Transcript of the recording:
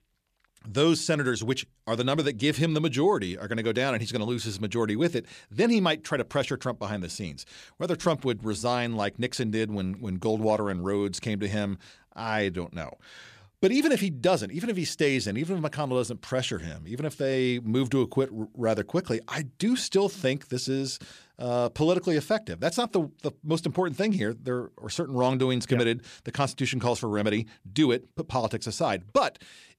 those senators, which are the number that give him the majority, are going to go down and he's going to lose his majority with it. Then he might try to pressure Trump behind the scenes. Whether Trump would resign like Nixon did when, when Goldwater and Rhodes came to him, I don't know. But even if he doesn't, even if he stays in, even if McConnell doesn't pressure him, even if they move to acquit rather quickly, I do still think this is uh, politically effective. That's not the, the most important thing here. There are certain wrongdoings committed. Yeah. The Constitution calls for remedy. Do it. Put politics aside. But